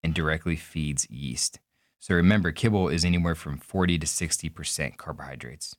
and directly feeds yeast so remember kibble is anywhere from 40 to 60 percent carbohydrates